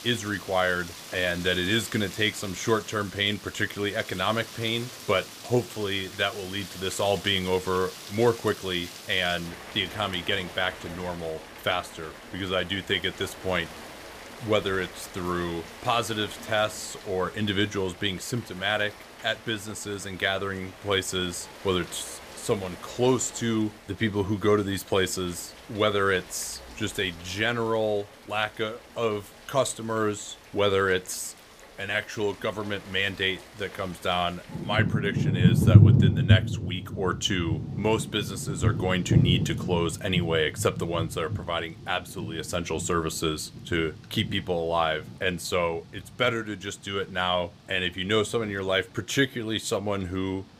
is required and that it is going to take some short-term pain, particularly economic pain, but hopefully that will lead to this all being over more quickly and the economy getting back to normal faster because I do think at this point whether it's through positive tests or individuals being symptomatic at businesses and gathering places, whether it's Someone close to the people who go to these places, whether it's just a general lack of customers, whether it's an actual government mandate that comes down. My prediction is that within the next week or two, most businesses are going to need to close anyway, except the ones that are providing absolutely essential services to keep people alive. And so it's better to just do it now. And if you know someone in your life, particularly someone who